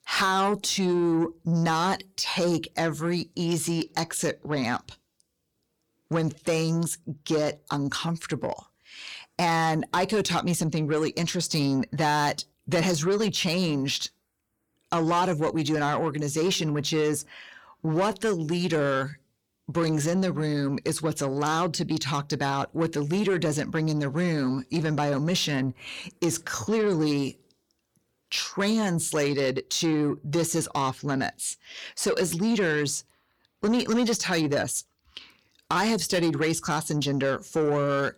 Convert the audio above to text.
how to not take every easy exit ramp when things get uncomfortable and ico taught me something really interesting that that has really changed a lot of what we do in our organization which is what the leader brings in the room is what's allowed to be talked about what the leader doesn't bring in the room even by omission is clearly translated to this is off limits so as leaders let me let me just tell you this i have studied race class and gender for